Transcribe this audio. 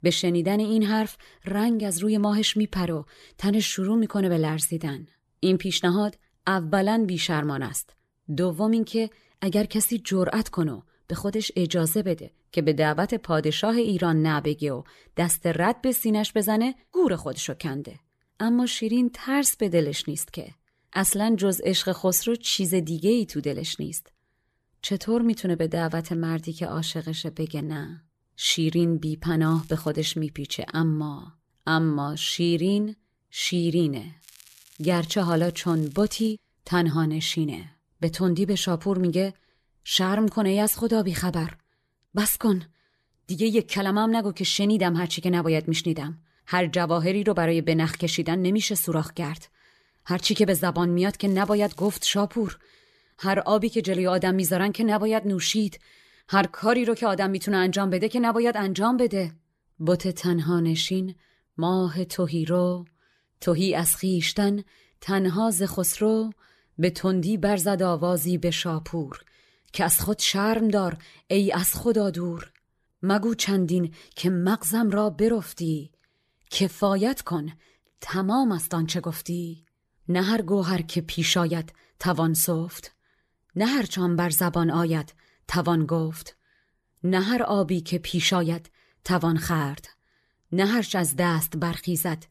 به شنیدن این حرف رنگ از روی ماهش میپره و تنش شروع میکنه به لرزیدن این پیشنهاد اولا بیشرمان است دوم اینکه اگر کسی جرأت کنه به خودش اجازه بده که به دعوت پادشاه ایران نبگه و دست رد به سینش بزنه گور خودشو کنده اما شیرین ترس به دلش نیست که اصلا جز عشق خسرو چیز دیگه ای تو دلش نیست چطور میتونه به دعوت مردی که عاشقش بگه نه شیرین بی پناه به خودش میپیچه اما اما شیرین شیرینه گرچه حالا چون بطی تنها نشینه به تندی به شاپور میگه شرم کنه ای از خدا بی خبر بس کن دیگه یک کلمه هم نگو که شنیدم هرچی که نباید میشنیدم هر جواهری رو برای به کشیدن نمیشه سوراخ کرد هرچی که به زبان میاد که نباید گفت شاپور هر آبی که جلوی آدم میذارن که نباید نوشید هر کاری رو که آدم میتونه انجام بده که نباید انجام بده بوت تنها نشین ماه توهی رو توهی از خیشتن تنها ز خسرو به تندی برزد آوازی به شاپور که از خود شرم دار ای از خدا دور مگو چندین که مغزم را برفتی کفایت کن تمام از چه گفتی نه هر گوهر که پیش آید توان صفت، نه هر چان بر زبان آید توان گفت نه هر آبی که پیش آید توان خرد نه از دست برخیزد